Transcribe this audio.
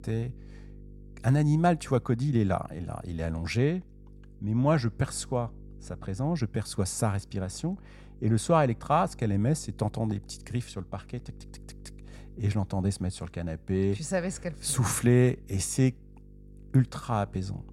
un animal. Tu vois, Cody, il est là, il est allongé. Mais moi, je perçois sa présence, je perçois sa respiration. Et le soir Electra, ce qu'elle aimait, c'est entendre des petites griffes sur le parquet. Tic, tic, tic, tic, tic, et je l'entendais se mettre sur le canapé, tu savais ce qu'elle fait. souffler. Et c'est ultra apaisant.